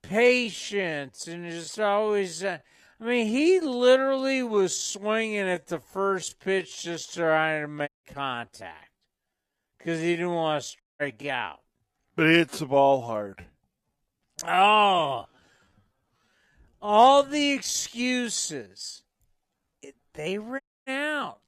patience and just always. I mean, he literally was swinging at the first pitch just trying to make contact because he didn't want to strike out. But he hits the ball hard. Oh, all the excuses. They ran out.